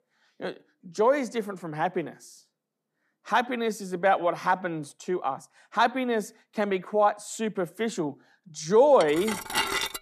You know, joy is different from happiness. Happiness is about what happens to us. Happiness can be quite superficial. Joy